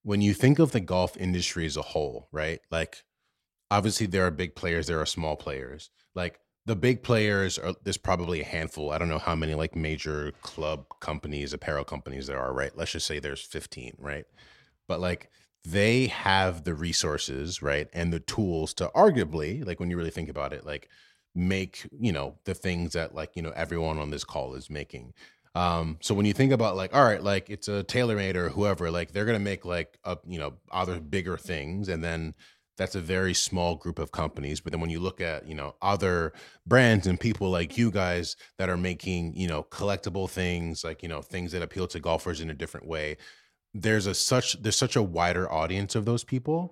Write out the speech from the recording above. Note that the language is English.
when you think of the golf industry as a whole right like obviously there are big players there are small players like the big players are there's probably a handful i don't know how many like major club companies apparel companies there are right let's just say there's 15 right but like they have the resources right and the tools to arguably like when you really think about it like make you know the things that like you know everyone on this call is making um so when you think about like all right like it's a tailor made or whoever like they're gonna make like a you know other bigger things and then that's a very small group of companies but then when you look at you know other brands and people like you guys that are making you know collectible things like you know things that appeal to golfers in a different way there's a such there's such a wider audience of those people